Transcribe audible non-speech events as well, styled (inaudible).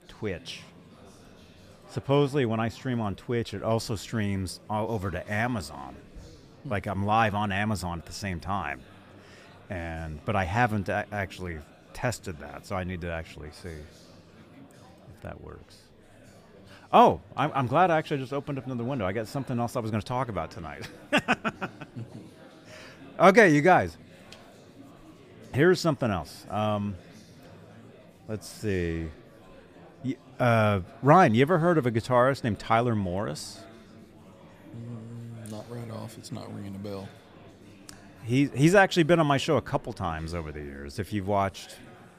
Twitch supposedly when i stream on twitch it also streams all over to amazon mm-hmm. like i'm live on amazon at the same time and but i haven't a- actually tested that so i need to actually see if that works oh I'm, I'm glad i actually just opened up another window i got something else i was going to talk about tonight (laughs) mm-hmm. okay you guys here's something else um, let's see uh ryan you ever heard of a guitarist named tyler morris mm, not right off it's not ringing a bell he he's actually been on my show a couple times over the years if you've watched